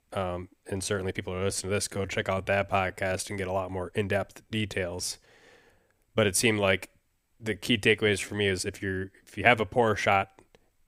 Um, and certainly, if people are listening to this, go check out that podcast and get a lot more in-depth details. But it seemed like the key takeaways for me is if you're if you have a poor shot